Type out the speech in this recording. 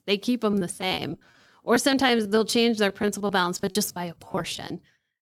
They keep them the same. Or sometimes they'll change their principal balance, but just by a portion.